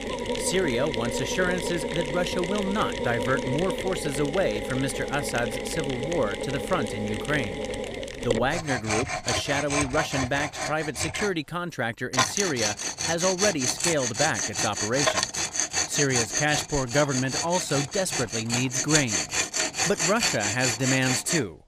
syria wants assurances that russia will not divert more forces away from mr assad's civil war to the front in ukraine the Wagner Group, a shadowy Russian backed private security contractor in Syria, has already scaled back its operations. Syria's cash poor government also desperately needs grain. But Russia has demands too.